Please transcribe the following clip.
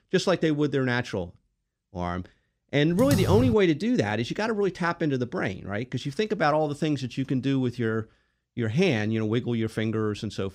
just like they would their natural arm. And really, the only way to do that is you got to really tap into the brain, right? Because you think about all the things that you can do with your your hand you know wiggle your fingers and so